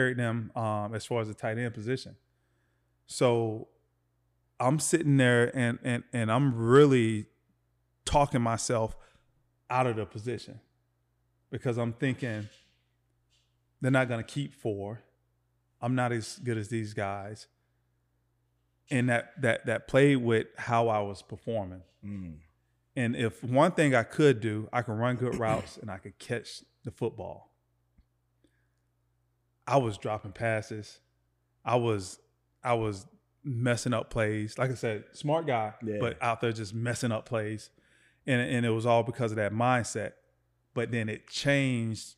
them um, as far as the tight end position. So I'm sitting there and and and I'm really talking myself out of the position because I'm thinking, they're not gonna keep four I'm not as good as these guys and that that that played with how I was performing mm-hmm. and if one thing I could do I could run good routes and I could catch the football I was dropping passes i was I was messing up plays like I said smart guy yeah. but out there just messing up plays and and it was all because of that mindset, but then it changed